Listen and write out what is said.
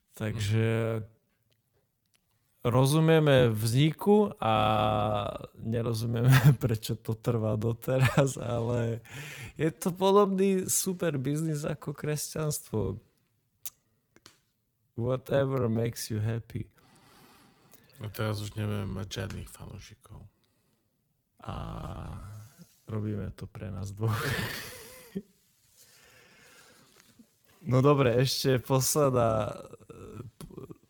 Takže rozumieme vzniku a nerozumieme, prečo to trvá doteraz, ale je to podobný super biznis ako kresťanstvo. Whatever makes you happy. A teraz už neviem mať žiadnych fanúšikov. A robíme to pre nás dvoch. No dobre, ešte posledná